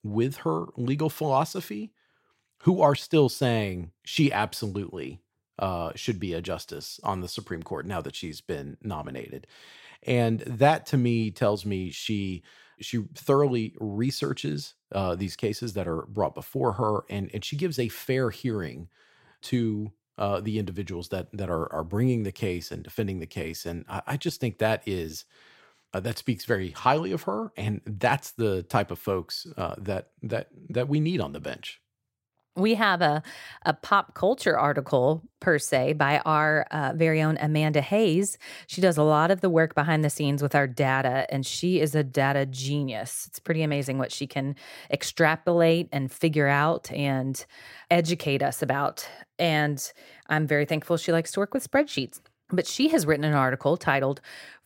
with her legal philosophy, who are still saying she absolutely uh, should be a justice on the Supreme Court now that she's been nominated, and that to me tells me she she thoroughly researches uh, these cases that are brought before her, and and she gives a fair hearing to uh, the individuals that that are are bringing the case and defending the case, and I, I just think that is. Uh, that speaks very highly of her, and that's the type of folks uh, that that that we need on the bench. We have a a pop culture article per se by our uh, very own Amanda Hayes. She does a lot of the work behind the scenes with our data, and she is a data genius. It's pretty amazing what she can extrapolate and figure out and educate us about. And I'm very thankful she likes to work with spreadsheets. But she has written an article titled,